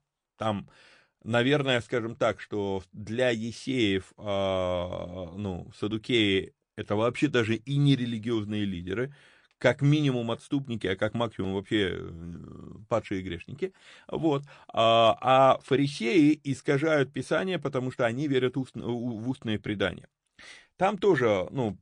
там, наверное, скажем так, что для Есеев, а, ну, Садукеи это вообще даже и не религиозные лидеры как минимум отступники, а как максимум вообще падшие грешники. Вот. А фарисеи искажают писание, потому что они верят в устные предания. Там тоже, ну,